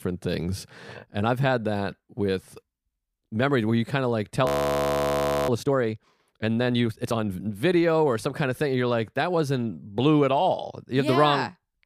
things and i've had that with memories where you kind of like tell a story and then you it's on video or some kind of thing and you're like that wasn't blue at all you have yeah. the wrong